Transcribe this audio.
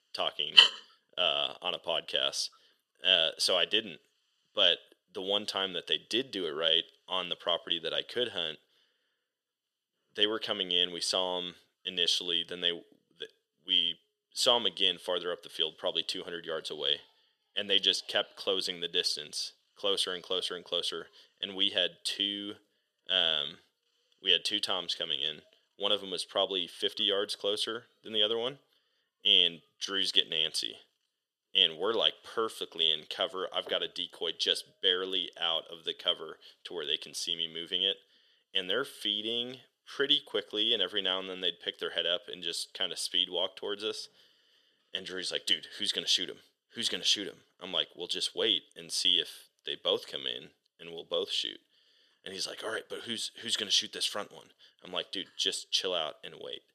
talking uh on a podcast uh so i didn't but the one time that they did do it right on the property that i could hunt they were coming in. We saw them initially. Then they, we saw them again farther up the field, probably 200 yards away, and they just kept closing the distance, closer and closer and closer. And we had two, um, we had two toms coming in. One of them was probably 50 yards closer than the other one. And Drew's getting Nancy, and we're like perfectly in cover. I've got a decoy just barely out of the cover to where they can see me moving it, and they're feeding pretty quickly and every now and then they'd pick their head up and just kind of speed walk towards us and drew's like dude who's going to shoot him who's going to shoot him i'm like we'll just wait and see if they both come in and we'll both shoot and he's like all right but who's who's going to shoot this front one i'm like dude just chill out and wait